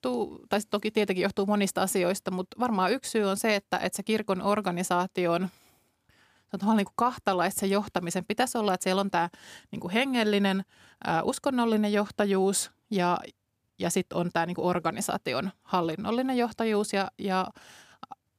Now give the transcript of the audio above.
tai toki tietenkin johtuu monista asioista, mutta varmaan yksi syy on se, että, että se kirkon organisaation se on johtamisen. Pitäisi olla, että siellä on tämä niin hengellinen, uskonnollinen johtajuus ja, ja sitten on tämä organisaation hallinnollinen johtajuus ja, ja